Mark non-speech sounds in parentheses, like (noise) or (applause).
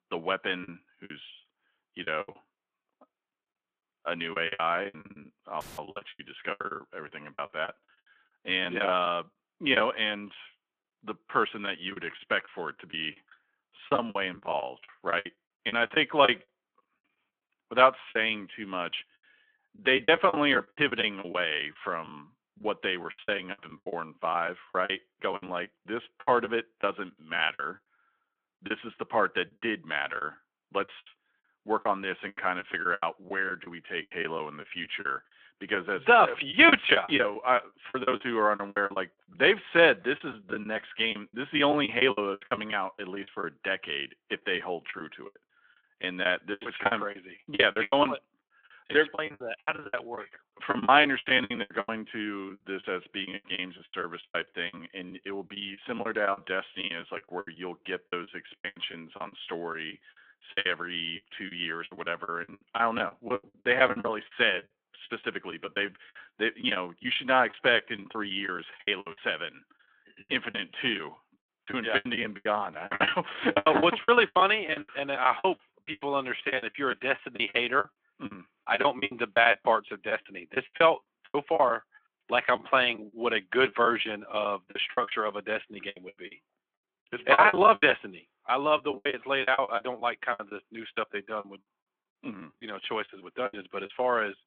the weapon who's you know a new ai and i'll let you discover everything about that and yeah. uh you know and the person that you would expect for it to be some way involved right and i think like without saying too much they definitely are pivoting away from what they were saying up in four and five, right? Going like this part of it doesn't matter. This is the part that did matter. Let's work on this and kind of figure out where do we take Halo in the future. Because as the future, future. you know, uh, for those who are unaware, like they've said, this is the next game. This is the only Halo that's coming out at least for a decade if they hold true to it. And that this Which is kind is crazy. of crazy. Yeah, they're Expl- going. Explain that. The, how does that work? From my understanding, they're going to this as being a games as service type thing, and it will be similar to how Destiny is, like where you'll get those expansions on story, say every two years or whatever. And I don't know what they haven't really said specifically, but they've that they, you know you should not expect in three years Halo Seven (clears throat) Infinite Two to yeah. Infinity and Beyond. I don't know. (laughs) well, what's really funny, and and I hope people understand if you're a Destiny hater. Mm. I don't mean the bad parts of Destiny. This felt so far like I'm playing what a good version of the structure of a Destiny game would be. It's probably- and I love Destiny. I love the way it's laid out. I don't like kind of the new stuff they've done with mm-hmm. you know choices with dungeons. But as far as